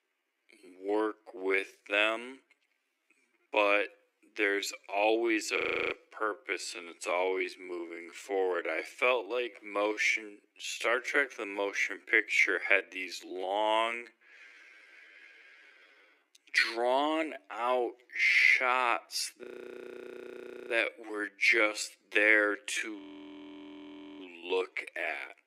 work with them but there's always a purpose and it's always moving forward. I felt like motion star Trek, the motion picture had these long drawn out shots that were just there to look at.